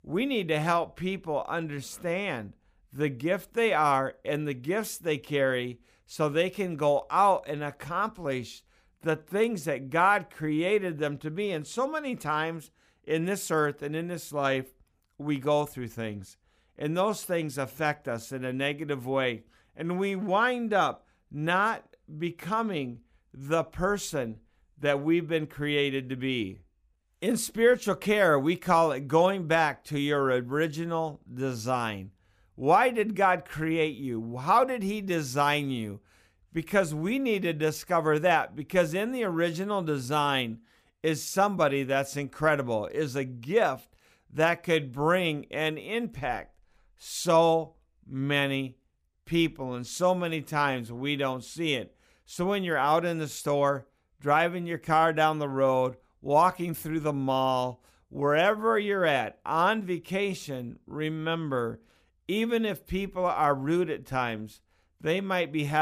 we need to help people understand the gift they are and the gifts they carry so they can go out and accomplish the things that God created them to be. And so many times in this earth and in this life, we go through things, and those things affect us in a negative way. And we wind up not becoming the person that we've been created to be. In spiritual care, we call it going back to your original design. Why did God create you? How did he design you? Because we need to discover that because in the original design is somebody that's incredible, is a gift that could bring an impact so many people and so many times we don't see it. So when you're out in the store, driving your car down the road, Walking through the mall, wherever you're at, on vacation, remember, even if people are rude at times, they might be